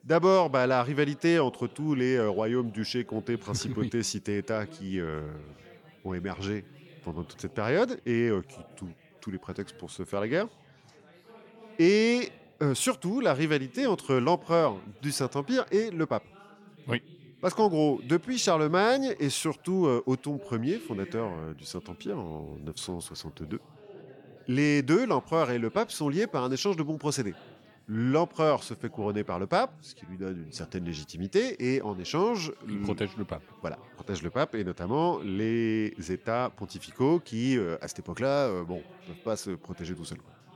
D'abord, bah, la rivalité entre tous les euh, royaumes, duchés, comtés, principautés, oui. cités, États qui euh, ont émergé pendant toute cette période et euh, qui tout, tous les prétextes pour se faire la guerre. Et euh, surtout, la rivalité entre l'empereur du Saint Empire et le pape. Oui. Parce qu'en gros, depuis Charlemagne et surtout euh, Auton Ier, fondateur euh, du Saint Empire en 962. Les deux, l'empereur et le pape, sont liés par un échange de bons procédés. L'empereur se fait couronner par le pape, ce qui lui donne une certaine légitimité, et en échange... Il l... protège le pape. Voilà, protège le pape et notamment les États pontificaux qui, euh, à cette époque-là, euh, ne bon, peuvent pas se protéger tout seul. Alors,